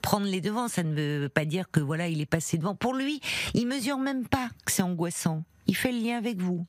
prendre les devants ça ne veut pas dire que voilà il est passé devant pour lui il mesure même pas que c'est angoissant il fait le lien avec vous